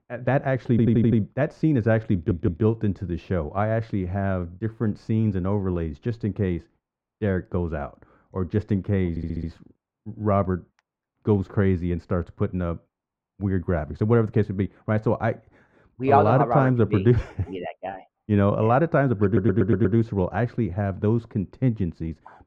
that actually that scene is actually built into the show. I actually have different scenes and overlays just in case Derek goes out, or just in case Robert goes crazy and starts putting up weird graphics, or so whatever the case would be. Right. So I, we a all lot of Robert times a be. Produ- be that producer. You know, a lot of times a producer will actually have those contingencies